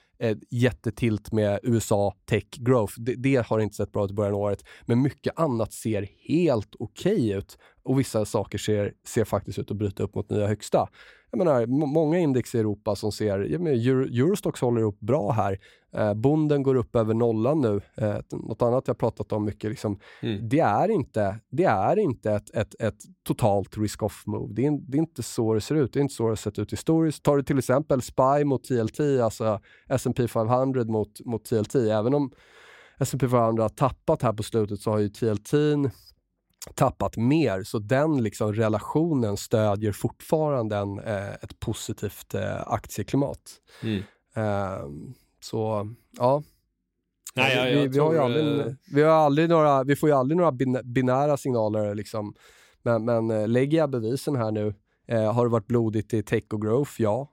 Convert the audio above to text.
jättetilt med USA tech growth. Det de har inte sett bra ut i början av året. Men mycket annat ser helt okej okay ut och vissa saker ser, ser faktiskt ut att bryta upp mot nya högsta. Jag menar, m- många index i Europa som ser... Ja, Euro, Eurostox håller upp bra här. Eh, bonden går upp över nollan nu. Eh, något annat jag pratat om mycket. Liksom. Mm. Det, är inte, det är inte ett, ett, ett totalt risk-off-move. Det är, in, det är inte så det ser ut. Det är inte så det sett ut historiskt. Tar du till exempel Spy mot TLT, alltså sp 500 mot, mot TLT. Även om S&P 500 har tappat här på slutet så har ju TLT tappat mer. Så den liksom relationen stödjer fortfarande en, eh, ett positivt eh, aktieklimat. Mm. Uh, så ja Vi får ju aldrig några binära signaler, liksom. men, men lägger jag bevisen här nu Eh, har det varit blodigt i tech och growth? Ja.